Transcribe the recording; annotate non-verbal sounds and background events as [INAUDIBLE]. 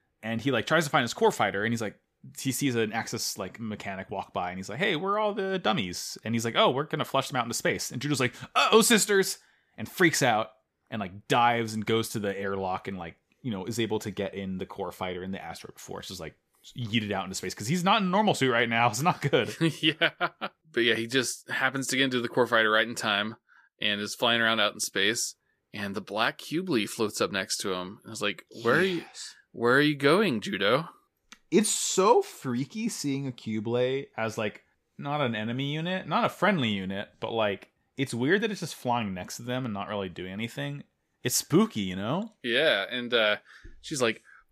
And he like tries to find his core fighter, and he's like, he sees an Axis like mechanic walk by and he's like, Hey, we're all the dummies and he's like, Oh, we're gonna flush them out into space. And Judo's like, oh sisters and freaks out and like dives and goes to the airlock and like, you know, is able to get in the core fighter in the asteroid force is so like it out into space because he's not in normal suit right now, it's not good. [LAUGHS] yeah. But yeah, he just happens to get into the core fighter right in time and is flying around out in space and the black cube leaf floats up next to him and is like, Where yes. are you where are you going, Judo? It's so freaky seeing a cubele as like not an enemy unit, not a friendly unit, but like it's weird that it's just flying next to them and not really doing anything. It's spooky, you know. Yeah, and uh, she's like,